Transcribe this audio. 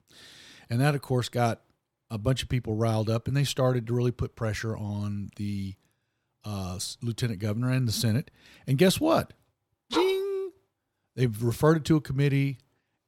And that, of course, got a bunch of people riled up, and they started to really put pressure on the uh, Lieutenant Governor and the Senate. And guess what? Jing, they've referred it to a committee